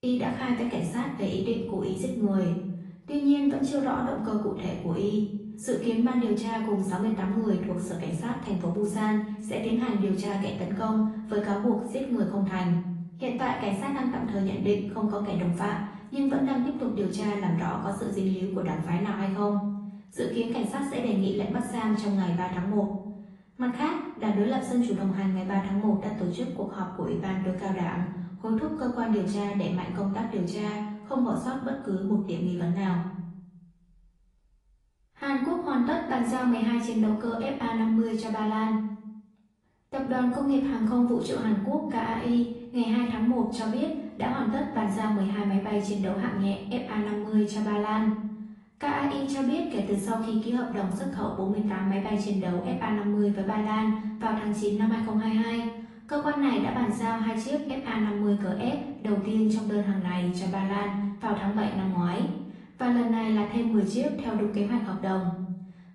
Y đã khai với cảnh sát về ý định cố ý giết người. Tuy nhiên, vẫn chưa rõ động cơ cụ thể của Y. Dự kiến ban điều tra gồm 68 người thuộc Sở Cảnh sát thành phố Busan sẽ tiến hành điều tra kẻ tấn công với cáo buộc giết người không thành. Hiện tại, cảnh sát đang tạm thời nhận định không có kẻ đồng phạm, nhưng vẫn đang tiếp tục điều tra làm rõ có sự dính líu của đảng phái nào hay không. Dự kiến cảnh sát sẽ đề nghị lệnh bắt giam trong ngày 3 tháng 1. Mặt khác, đảng đối lập dân chủ đồng hành ngày 3 tháng 1 đã tổ chức cuộc họp của Ủy ban tối cao đảng, hối thúc cơ quan điều tra để mạnh công tác điều tra, không bỏ sót bất cứ một điểm nghi vấn nào. Hàn Quốc hoàn tất bàn giao 12 chiến đấu cơ FA-50 cho Ba Lan Tập đoàn Công nghiệp Hàng không Vũ trụ Hàn Quốc KAI ngày 2 tháng 1 cho biết đã hoàn tất bàn giao 12 máy bay chiến đấu hạng nhẹ FA-50 cho Ba Lan. KAI cho biết kể từ sau khi ký hợp đồng xuất khẩu 48 máy bay chiến đấu FA-50 với Ba Lan vào tháng 9 năm 2022, cơ quan này đã bàn giao hai chiếc FA-50 GF đầu tiên trong đơn hàng này cho Ba Lan vào tháng 7 năm ngoái, và lần này là thêm 10 chiếc theo đúng kế hoạch hợp đồng.